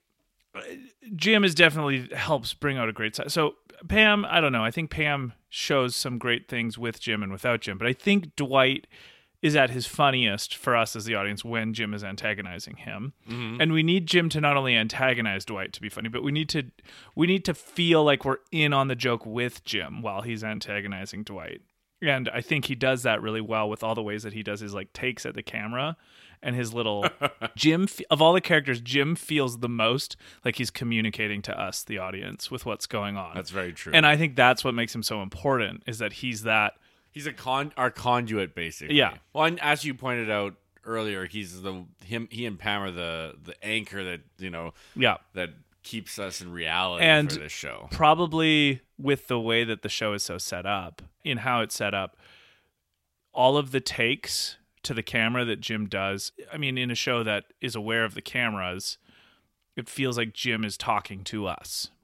Jim is definitely helps bring out a great side. So Pam, I don't know. I think Pam shows some great things with Jim and without Jim, but I think Dwight is at his funniest for us as the audience when Jim is antagonizing him. Mm-hmm. And we need Jim to not only antagonize Dwight to be funny, but we need to we need to feel like we're in on the joke with Jim while he's antagonizing Dwight. And I think he does that really well with all the ways that he does his like takes at the camera. And his little Jim. Of all the characters, Jim feels the most like he's communicating to us, the audience, with what's going on. That's very true, and I think that's what makes him so important. Is that he's that he's a con our conduit, basically. Yeah. Well, and as you pointed out earlier, he's the him. He and Pam are the the anchor that you know. Yeah. That keeps us in reality and for this show. Probably with the way that the show is so set up, in how it's set up, all of the takes to the camera that Jim does I mean in a show that is aware of the cameras it feels like Jim is talking to us